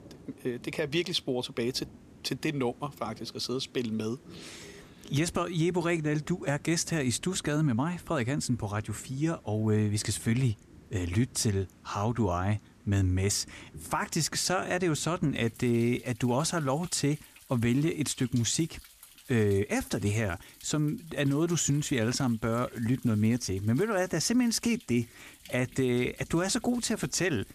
Det kan jeg virkelig spore tilbage til, til det nummer faktisk, at sidde og spille med. Jesper Jebo Reginald, du er gæst her i Stusgade med mig, Frederik Hansen på Radio 4, og øh, vi skal selvfølgelig øh, lytte til How Do I med Mess. Faktisk så er det jo sådan, at øh, at du også har lov til at vælge et stykke musik øh, efter det her, som er noget, du synes, vi alle sammen bør lytte noget mere til. Men ved du hvad, der er simpelthen sket det, at, øh, at du er så god til at fortælle,